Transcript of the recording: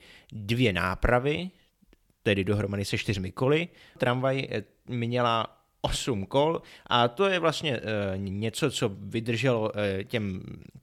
dvě nápravy, tedy dohromady se čtyřmi koly. Tramvaj měla osm kol a to je vlastně eh, něco, co vydrželo eh, těm